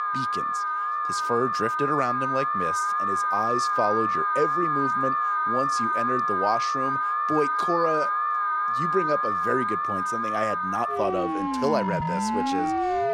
beacons. His fur drifted around him like mist, and his eyes followed your every movement once you entered the washroom. Boy, Cora. You bring up a very good point something I had not thought of until I read this which is